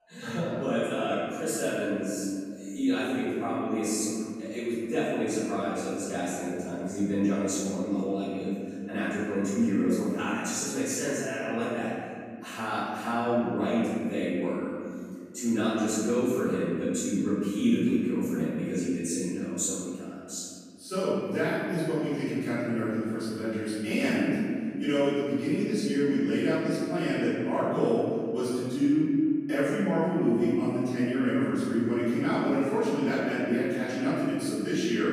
but uh chris evans you know, I think it was probably a surprise. It was definitely a surprise of his casting at the time because he'd been Johnny Storm and the whole idea of an actor playing two heroes. I'm like, ah, that just doesn't make sense. I don't like that. How, how right they were to not just go for him, but to repeatedly go for him because he did say no so many times. So that is what we think of Captain America the First Avengers. And, you know, at the beginning of this year, we laid out this plan that our goal was to do every marvel movie on the 10 year anniversary of when it came out but unfortunately that meant we had catching up to do so this year